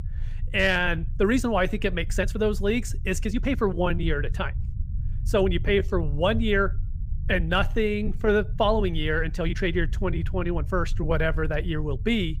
and the reason why I think it makes sense for those leagues is because you pay for one year at a time. So when you pay for one year and nothing for the following year until you trade your 2021 first or whatever that year will be,